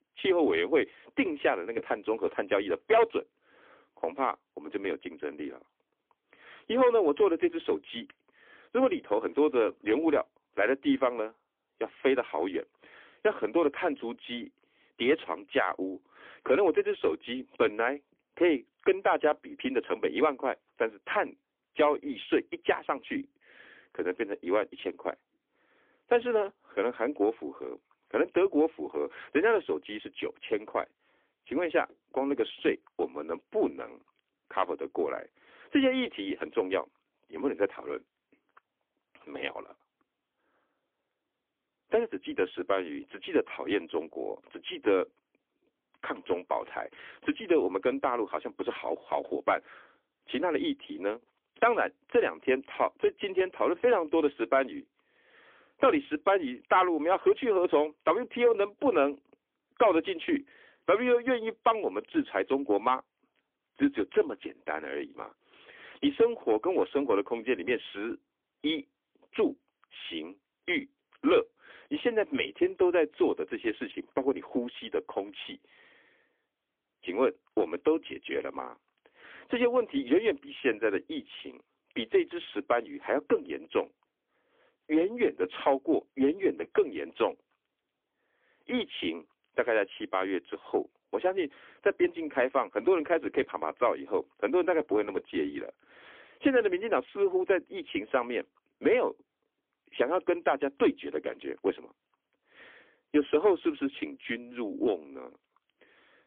气候委员会定下的那个碳中和碳交易的标准，恐怕我们就没有竞争力了。以后呢，我做的这只手机，如果里头很多的原物料来的地方呢，要飞得好远，要很多的碳足迹叠床架屋，可能我这只手机本来可以。跟大家比拼的成本一万块，但是碳交易税一加上去，可能变成一万一千块。但是呢，可能韩国符合，可能德国符合，人家的手机是九千块。请问一下，光那个税，我们能不能 cover 得过来？这些议题很重要，有没有人在讨论？没有了。大家只记得石斑鱼，只记得讨厌中国，只记得。抗中保台，只记得我们跟大陆好像不是好好伙伴。其他的议题呢？当然，这两天讨这今天讨论非常多的石斑鱼，到底石斑鱼大陆我们要何去何从？WTO 能不能告得进去？WTO 愿意帮我们制裁中国吗？只只有这么简单而已吗？你生活跟我生活的空间里面十一住行育。乐，你现在每天都在做的这些事情，包括你呼吸的空气，请问我们都解决了吗？这些问题远远比现在的疫情，比这只石斑鱼还要更严重，远远的超过，远远的更严重。疫情大概在七八月之后，我相信在边境开放，很多人开始可以拍拍照以后，很多人大概不会那么介意了。现在的民进党似乎在疫情上面没有。想要跟大家对决的感觉，为什么？有时候是不是请君入瓮呢